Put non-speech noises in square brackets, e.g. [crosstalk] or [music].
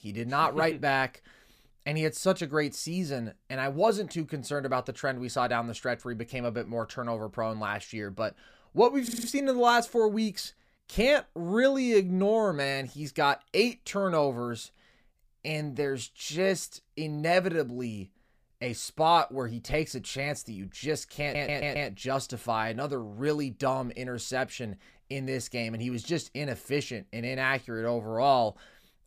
He did not write [laughs] back. And he had such a great season. And I wasn't too concerned about the trend we saw down the stretch, where he became a bit more turnover prone last year. But what we've seen in the last four weeks can't really ignore, man. He's got eight turnovers, and there's just inevitably. A spot where he takes a chance that you just can't justify. Another really dumb interception in this game, and he was just inefficient and inaccurate overall.